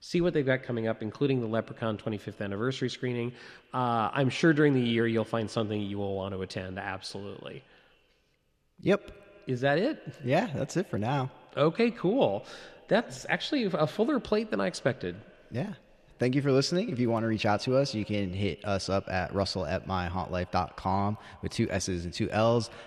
see what they've got coming up including the leprechaun 25th anniversary screening uh i'm sure during the year you'll find something you will want to attend absolutely yep is that it yeah that's it for now okay cool that's actually a fuller plate than i expected yeah Thank you for listening. If you want to reach out to us, you can hit us up at russell at myhauntlife.com with two S's and two L's.